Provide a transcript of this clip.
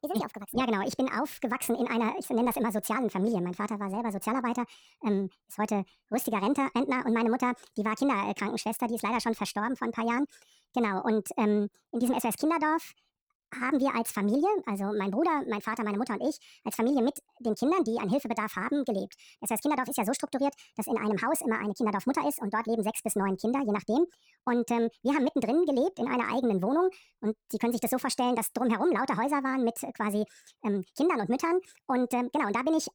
Wie sind Sie aufgewachsen? Ja, genau. Ich bin aufgewachsen in einer, ich nenne das immer, sozialen Familie. Mein Vater war selber Sozialarbeiter, ähm, ist heute rüstiger Rente, Rentner und meine Mutter, die war Kinderkrankenschwester, die ist leider schon verstorben vor ein paar Jahren. Genau, und ähm, in diesem SOS Kinderdorf haben wir als Familie, also mein Bruder, mein Vater, meine Mutter und ich, als Familie mit den Kindern, die einen Hilfebedarf haben, gelebt. SWS SOS Kinderdorf ist ja so strukturiert, dass in einem Haus immer eine Kinderdorfmutter ist und dort leben sechs bis neun Kinder, je nachdem. Und ähm, wir haben mittendrin gelebt in einer eigenen Wohnung. Und Sie können sich das so vorstellen, dass drumherum laute Häuser waren mit äh, quasi ähm, Kindern und Müttern. Und ähm, genau, und da bin ich